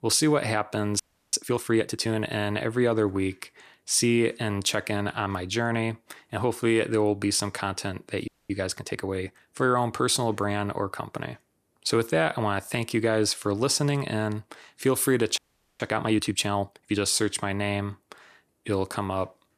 we'll see what happens feel free to tune in every other week see and check in on my journey and hopefully there will be some content that you guys can take away for your own personal brand or company so with that i want to thank you guys for listening and feel free to check out my youtube channel if you just search my name it'll come up.